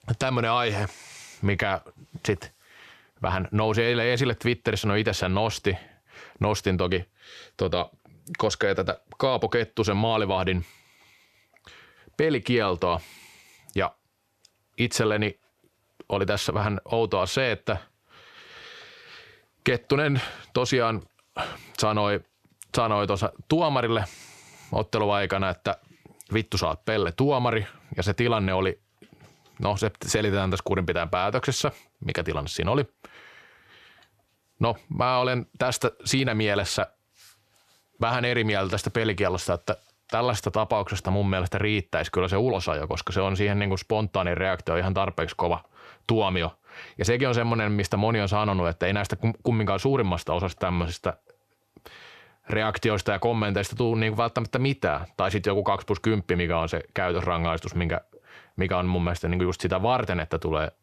tämmöinen aihe, mikä sitten vähän nousi Eille esille Twitterissä, no itse sen nosti, nostin toki, tuota, koska ei tätä Kaapo Kettusen maalivahdin pelikieltoa. Ja itselleni oli tässä vähän outoa se, että Kettunen tosiaan sanoi, sanoi tuossa tuomarille otteluaikana, että vittu saat pelle tuomari. Ja se tilanne oli, no se selitetään tässä kuuden pitäen päätöksessä, mikä tilanne siinä oli. No, mä olen tästä siinä mielessä vähän eri mieltä tästä pelikielosta, että tällaista tapauksesta mun mielestä riittäisi kyllä se ulosajo, koska se on siihen niin kuin spontaani reaktio ihan tarpeeksi kova tuomio. Ja sekin on sellainen, mistä moni on sanonut, että ei näistä kumminkaan suurimmasta osasta tämmöisistä reaktioista ja kommenteista tule niin kuin välttämättä mitään. Tai sitten joku 2 plus 10, mikä on se käytösrangaistus, mikä, mikä on mun mielestä niin kuin just sitä varten, että tulee,